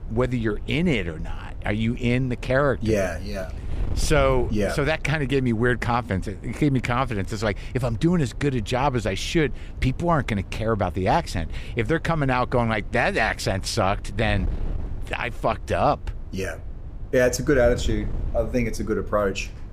whether you're in it or not. Are you in the character? Yeah. Yeah. So, yeah. so that kind of gave me weird confidence. It gave me confidence. It's like if I'm doing as good a job as I should, people aren't going to care about the accent. If they're coming out going like that, accent sucked. Then I fucked up. Yeah, yeah. It's a good attitude. I think it's a good approach.